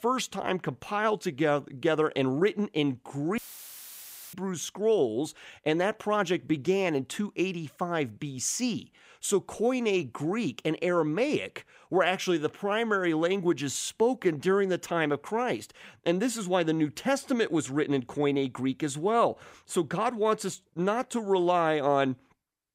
time compiled together and written in greek hebrew scrolls and that project began in 285 b.c so koine greek and aramaic were actually the primary languages spoken during the time of christ and this is why the new testament was written in koine greek as well so god wants us not to rely on